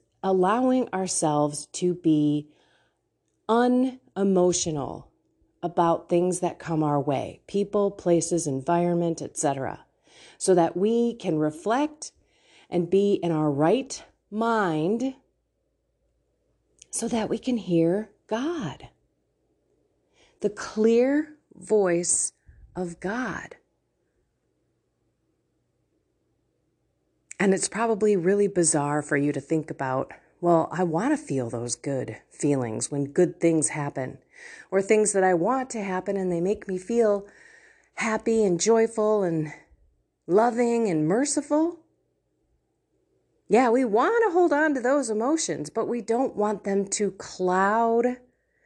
allowing ourselves to be unemotional about things that come our way, people, places, environment, etc. so that we can reflect and be in our right mind so that we can hear God. The clear voice of God. And it's probably really bizarre for you to think about. Well, I want to feel those good feelings when good things happen, or things that I want to happen and they make me feel happy and joyful and loving and merciful. Yeah, we want to hold on to those emotions, but we don't want them to cloud